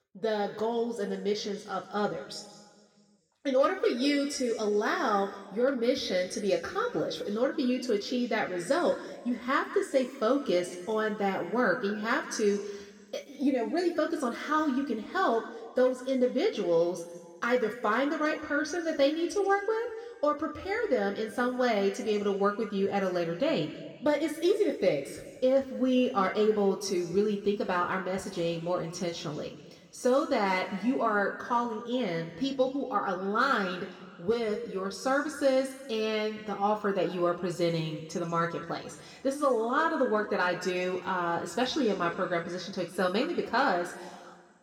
the goals and the missions of others. In order for you to allow your mission to be accomplished, in order for you to achieve that result, you have to stay focused on that work and you have to, you know, really focus on how you can help those individuals either find the right person that they need to work with or prepare them in some way to be able to work with you at a later date. But it's easy to fix if we are able to really think about our messaging more intentionally so that you are calling in people who are aligned with your services and the offer that you are presenting to the marketplace. This is a lot of the work that I do, uh, especially in my program position to excel, mainly because